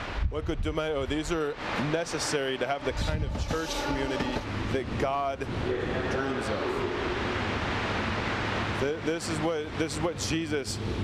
oikodumeo, these are necessary to have the kind of church community that God dreams of. This is what this is what Jesus.